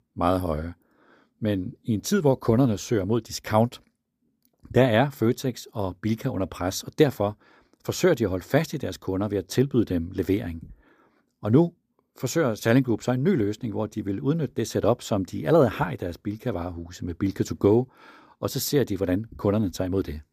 meget højere. Men i en tid, hvor kunderne søger mod discount, der er Føtex og Bilka under pres, og derfor forsøger de at holde fast i deres kunder ved at tilbyde dem levering. Og nu forsøger Saling Group så en ny løsning, hvor de vil udnytte det setup, som de allerede har i deres Bilka-varehuse med Bilka to go, og så ser de, hvordan kunderne tager imod det.